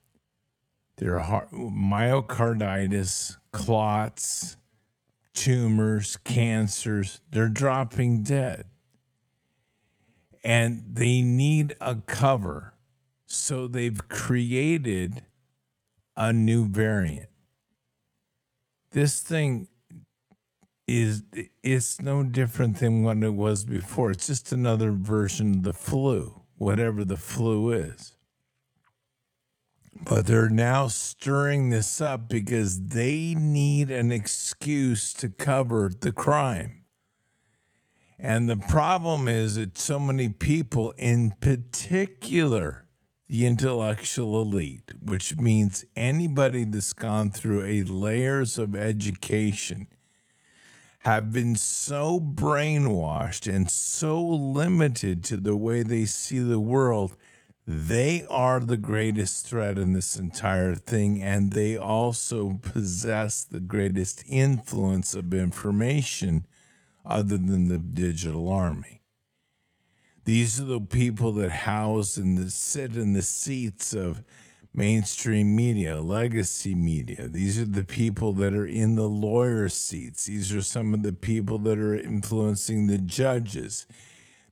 They're myocarditis, clots, tumors, cancers. They're dropping dead. And they need a cover. So they've created a new variant. This thing is—it's no different than what it was before. It's just another version of the flu, whatever the flu is. But they're now stirring this up because they need an excuse to cover the crime. And the problem is that so many people, in particular the intellectual elite, which means anybody that's gone through a layers of education. Have been so brainwashed and so limited to the way they see the world, they are the greatest threat in this entire thing. And they also possess the greatest influence of information other than the digital army. These are the people that house and sit in the seats of mainstream media, legacy media. These are the people that are in the lawyer seats. These are some of the people that are influencing the judges.